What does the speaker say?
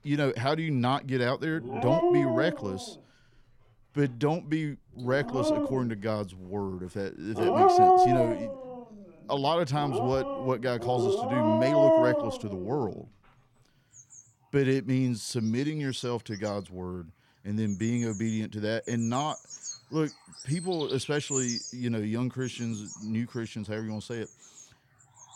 you know, how do you not get out there? Don't be reckless, but don't be reckless according to God's word. If that if yeah. that makes sense, you know, a lot of times what what God calls us to do may look reckless to the world, but it means submitting yourself to God's word and then being obedient to that and not. Look, people, especially you know, young Christians, new Christians, however you want to say it,